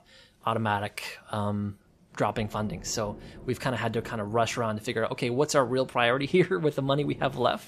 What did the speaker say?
automatic. Um, dropping funding. So, we've kind of had to kind of rush around to figure out okay, what's our real priority here with the money we have